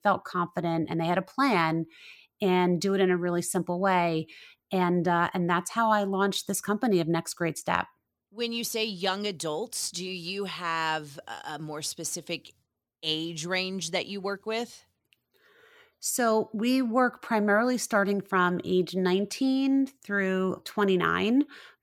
confident and they had a plan and do it in a really simple way, and uh, and that's how I launched this company of Next Great Step. When you say young adults, do you have a more specific age range that you work with? So we work primarily starting from age 19 through 29,